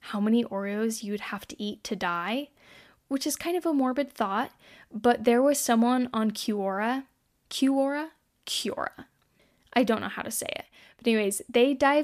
how many Oreos you'd have to eat to die, which is kind of a morbid thought. But there was someone on Kiora, Kiora, Kiora. I don't know how to say it. But anyways they